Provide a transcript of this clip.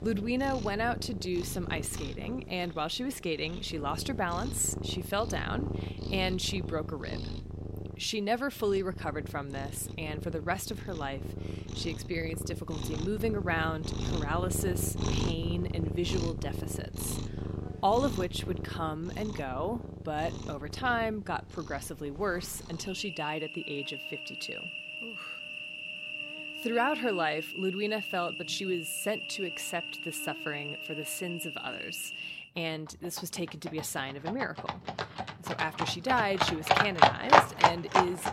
Ludwina went out to do some ice skating, and while she was skating, she lost her balance, she fell down, and she broke a rib. She never fully recovered from this, and for the rest of her life, she experienced difficulty moving around, paralysis, pain, and visual deficits, all of which would come and go, but over time got progressively worse until she died at the age of 52. Ooh. Throughout her life, Ludwina felt that she was sent to accept the suffering for the sins of others, and this was taken to be a sign of a miracle. And so after she died, she was canonized and is